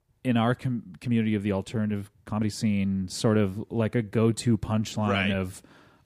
in our com- community of the alternative comedy scene sort of like a go-to punchline right. of